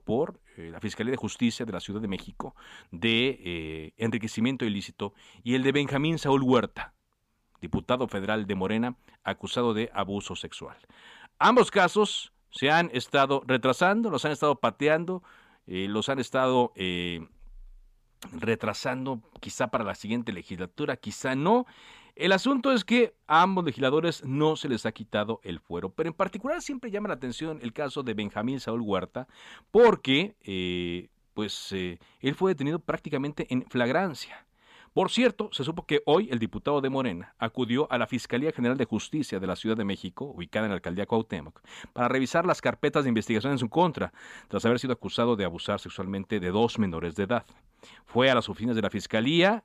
por eh, la Fiscalía de Justicia de la Ciudad de México de eh, enriquecimiento ilícito, y el de Benjamín Saúl Huerta, diputado federal de Morena, acusado de abuso sexual. Ambos casos se han estado retrasando, los han estado pateando, eh, los han estado eh, retrasando quizá para la siguiente legislatura, quizá no. El asunto es que a ambos legisladores no se les ha quitado el fuero, pero en particular siempre llama la atención el caso de Benjamín Saúl Huerta, porque eh, pues eh, él fue detenido prácticamente en flagrancia. Por cierto, se supo que hoy el diputado de Morena acudió a la Fiscalía General de Justicia de la Ciudad de México, ubicada en la Alcaldía Cuauhtémoc, para revisar las carpetas de investigación en su contra, tras haber sido acusado de abusar sexualmente de dos menores de edad. Fue a las oficinas de la Fiscalía